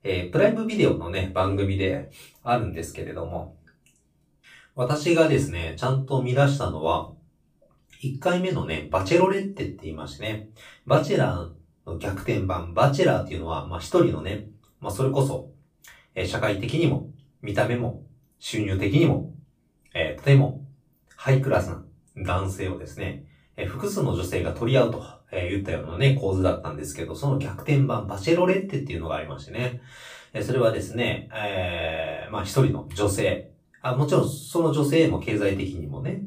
えー、プライムビデオのね、番組であるんですけれども、私がですね、ちゃんと見出したのは、1回目のね、バチェロレッテって言いましてね、バチェラーの逆転版、バチェラーっていうのは、まあ一人のね、まあそれこそ、えー、社会的にも、見た目も収入的にも、えー、とてもハイクラスな男性をですね、えー、複数の女性が取り合うと、えー、言ったようなね、構図だったんですけど、その逆転版バチェロレッテっていうのがありましてね、それはですね、えー、まあ一人の女性、あ、もちろんその女性も経済的にもね